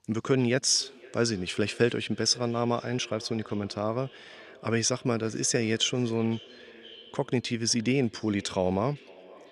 Und wir können jetzt. Weiß ich nicht. Vielleicht fällt euch ein besserer Name ein. Schreibt es in die Kommentare. Aber ich sage mal, das ist ja jetzt schon so ein kognitives Ideenpolytrauma,